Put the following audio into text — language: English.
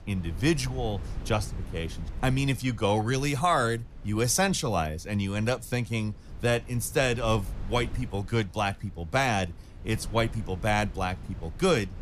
individual justifications i mean if you go really hard you essentialize and you end up thinking that instead of white people good black people bad it's white people bad black people good